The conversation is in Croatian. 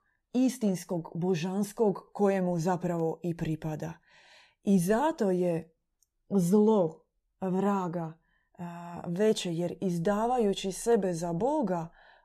istinskog božanskog kojemu zapravo i pripada. I zato je zlo vraga, Veće jer izdavajući sebe za Boga,